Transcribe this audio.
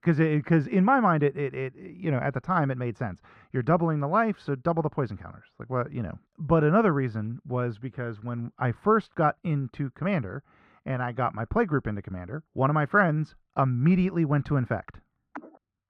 it because in my mind it, it it you know at the time it made sense you're doubling the life so double the poison counters like what well, you know but another reason was because when i first got into commander and i got my play group into commander one of my friends immediately went to infect